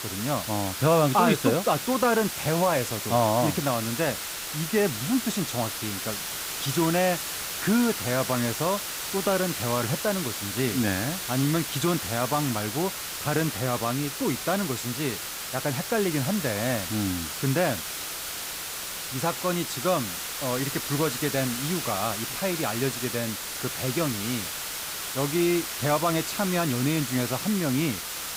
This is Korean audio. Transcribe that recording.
어, 대화방이 또 아니, 있어요? 또, 또 다른 대화에서도 어어. 이렇게 나왔는데 이게 무슨 뜻인 정확히? 그러니까 기존의 그 대화방에서 또 다른 대화를 했다는 것인지 네. 아니면 기존 대화방 말고 다른 대화방이 또 있다는 것인지 약간 헷갈리긴 한데. 음. 근데 이 사건이 지금 이렇게 불거지게 된 이유가 이 파일이 알려지게 된그 배경이 여기 대화방에 참여한 연예인 중에서 한 명이